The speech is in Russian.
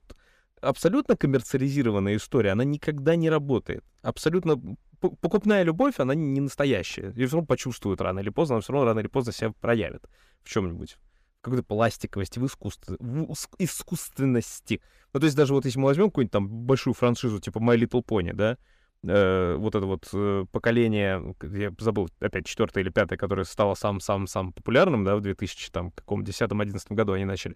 абсолютно коммерциализированная история, она никогда не работает. Абсолютно покупная любовь, она не настоящая. Ее все равно почувствуют рано или поздно, она все равно рано или поздно себя проявит в чем-нибудь. Какой-то пластиковости, в, искусстве, в искусственности. Ну, то есть, даже вот если мы возьмем какую-нибудь там большую франшизу, типа My Little Pony, да, вот это вот поколение, я забыл, опять, четвертое или пятое, которое стало самым-самым-самым популярным, да, в 2010 каком 2011 году они начали.